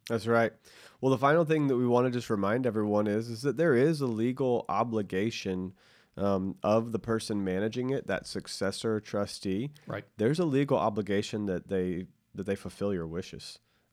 that's right well the final thing that we want to just remind everyone is is that there is a legal obligation um, of the person managing it that successor trustee right there's a legal obligation that they that they fulfill your wishes i